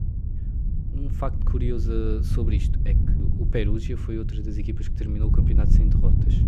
Um facto curioso sobre isto é que o Perugia foi outra das equipas que terminou o campeonato sem derrotas.